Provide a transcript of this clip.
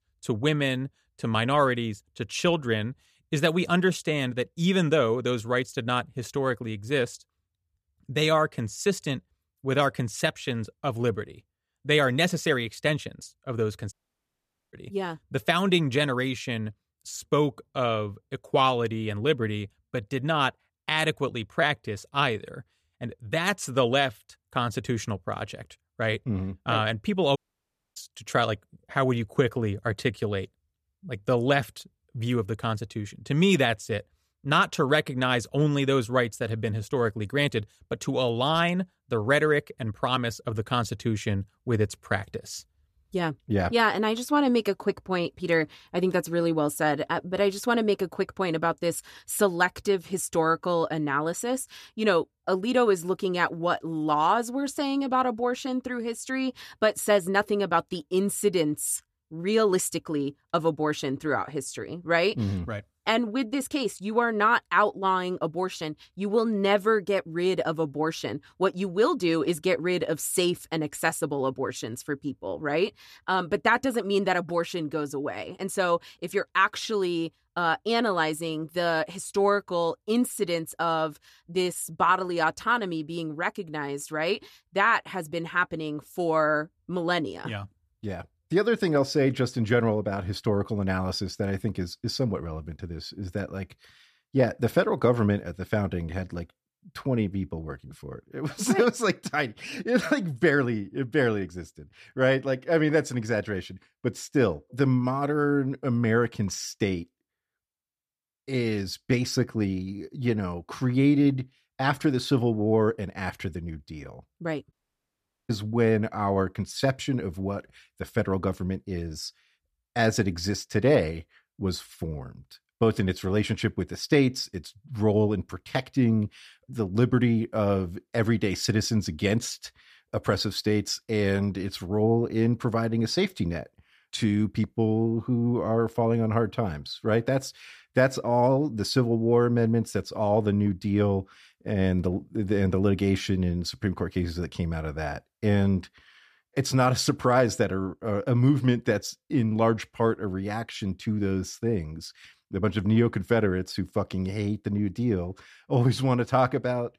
to women, to minorities, to children is that we understand that even though those rights did not historically exist, they are consistent with our conceptions of liberty they are necessary extensions of those conceptions liberty yeah. the founding generation spoke of equality and liberty but did not adequately practice either and that's the left constitutional project right, mm-hmm. uh, right. and people always us to try like how would you quickly articulate like the left view of the constitution to me that's it not to recognize only those rights that have been historically granted, but to align the rhetoric and promise of the Constitution with its practice. Yeah. Yeah. Yeah. And I just want to make a quick point, Peter. I think that's really well said. But I just want to make a quick point about this selective historical analysis. You know, Alito is looking at what laws were saying about abortion through history, but says nothing about the incidence realistically of abortion throughout history, right? Mm-hmm. Right. And with this case, you are not outlawing abortion. You will never get rid of abortion. What you will do is get rid of safe and accessible abortions for people, right? Um, but that doesn't mean that abortion goes away. And so if you're actually uh, analyzing the historical incidents of this bodily autonomy being recognized, right? That has been happening for millennia. Yeah. Yeah. The other thing I'll say just in general about historical analysis that I think is, is somewhat relevant to this is that like yeah, the federal government at the founding had like 20 people working for it. It was it was like tiny. It like barely it barely existed, right? Like I mean, that's an exaggeration, but still, the modern American state is basically, you know, created after the civil war and after the new deal right is when our conception of what the federal government is as it exists today was formed both in its relationship with the states its role in protecting the liberty of everyday citizens against oppressive states and its role in providing a safety net to people who are falling on hard times right that's that's all the civil war amendments that's all the new deal and the, the and the litigation in Supreme Court cases that came out of that, and it's not a surprise that a a, a movement that's in large part a reaction to those things. a bunch of neo confederates who fucking hate the New Deal always want to talk about